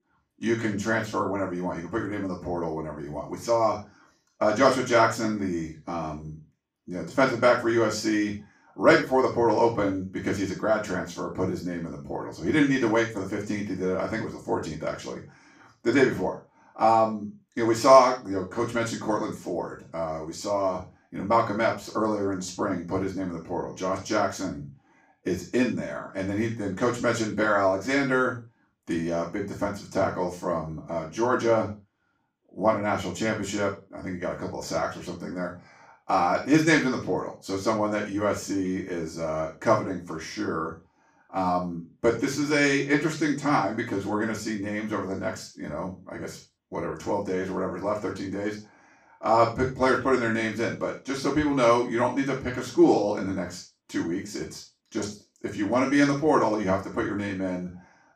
you can transfer whenever you want. You can put your name in the portal whenever you want. We saw. Uh, Joshua Jackson, the um, you know, defensive back for USC, right before the portal opened because he's a grad transfer, put his name in the portal. So he didn't need to wait for the fifteenth; he did it. I think it was the fourteenth, actually, the day before. Um, you know, we saw. You know, coach mentioned Cortland Ford. Uh, we saw. You know, Malcolm Epps earlier in the spring put his name in the portal. Josh Jackson is in there, and then then coach mentioned Bear Alexander, the uh, big defensive tackle from uh, Georgia. Won a national championship. I think he got a couple of sacks or something there. Uh, his name's in the portal, so someone that USC is uh, coveting for sure. Um, but this is a interesting time because we're going to see names over the next, you know, I guess whatever twelve days or whatever's left, thirteen days. Uh, p- players putting their names in. But just so people know, you don't need to pick a school in the next two weeks. It's just if you want to be in the portal, you have to put your name in